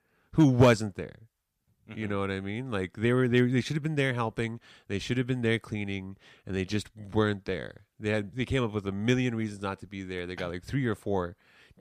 who wasn't there mm-hmm. you know what i mean like they were they, they should have been there helping they should have been there cleaning and they just weren't there they had they came up with a million reasons not to be there they got like three or four